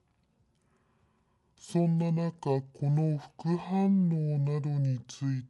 そんな中この副反応などについ